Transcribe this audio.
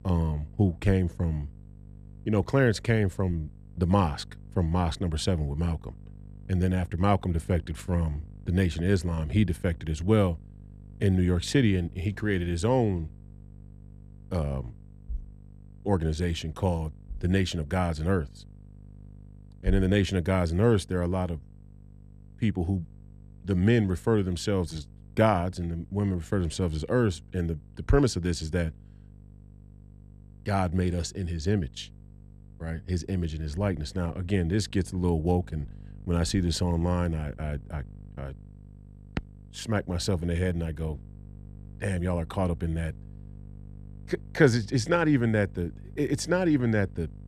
um, who came from, you know, Clarence came from the mosque from Mosque Number Seven with Malcolm, and then after Malcolm defected from the Nation of Islam, he defected as well in New York City, and he created his own. Um, Organization called the Nation of Gods and Earths. And in the Nation of Gods and Earths, there are a lot of people who the men refer to themselves as gods and the women refer to themselves as earths. And the, the premise of this is that God made us in his image, right? His image and his likeness. Now, again, this gets a little woke. And when I see this online, I I, I, I smack myself in the head and I go, damn, y'all are caught up in that cuz it's not even that the it's not even that the